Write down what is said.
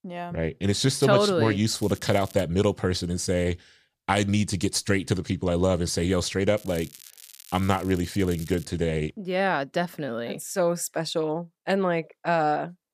Yeah. Right. And it's just so totally. much more useful to cut out that middle person and say, i need to get straight to the people i love and say yo straight up like i'm not really feeling good today yeah definitely That's so special and like uh